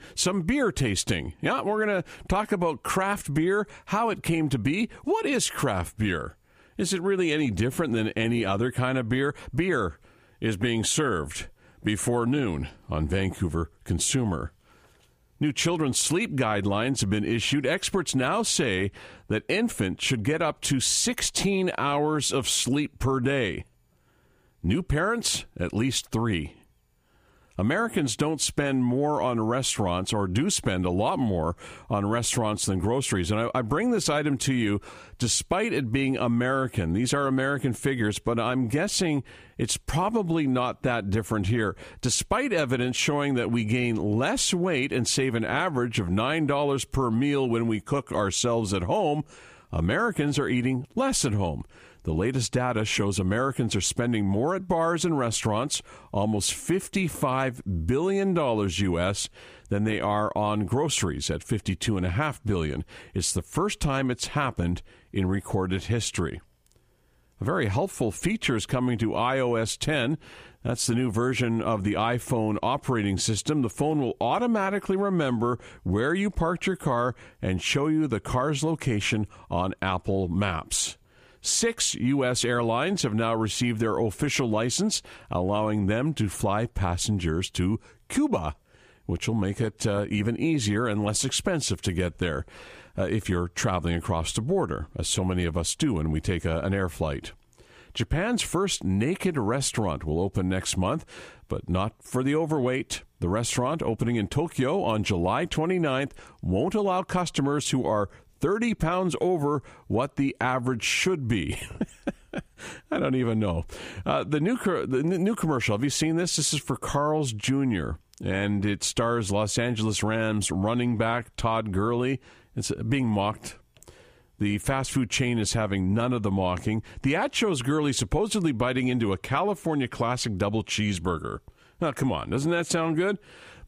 some beer tasting. Yeah, we're going to talk about craft beer, how it came to be. What is craft beer? Is it really any different than any other kind of beer? Beer is being served before noon on Vancouver Consumer. New children's sleep guidelines have been issued. Experts now say that infants should get up to 16 hours of sleep per day. New parents, at least three. Americans don't spend more on restaurants or do spend a lot more on restaurants than groceries. And I, I bring this item to you despite it being American. These are American figures, but I'm guessing it's probably not that different here. Despite evidence showing that we gain less weight and save an average of $9 per meal when we cook ourselves at home, Americans are eating less at home. The latest data shows Americans are spending more at bars and restaurants, almost $55 billion US, than they are on groceries at $52.5 billion. It's the first time it's happened in recorded history. A very helpful feature is coming to iOS 10. That's the new version of the iPhone operating system. The phone will automatically remember where you parked your car and show you the car's location on Apple Maps. Six U.S. airlines have now received their official license, allowing them to fly passengers to Cuba, which will make it uh, even easier and less expensive to get there uh, if you're traveling across the border, as so many of us do when we take a, an air flight. Japan's first naked restaurant will open next month, but not for the overweight. The restaurant opening in Tokyo on July 29th won't allow customers who are 30 pounds over. What the average should be. I don't even know. Uh, the new the new commercial. have you seen this? This is for Carls Jr., and it stars Los Angeles Ram's running back Todd Gurley. It's being mocked. The fast food chain is having none of the mocking. The ad shows Gurley supposedly biting into a California classic double cheeseburger. Now come on, doesn't that sound good,